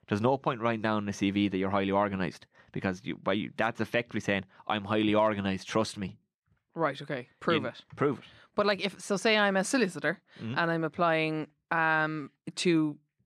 There's no point writing down in the CV that you're highly organized because you, by you, that's effectively saying i'm highly organized trust me right okay prove In, it prove it but like if so say i'm a solicitor mm-hmm. and i'm applying um, to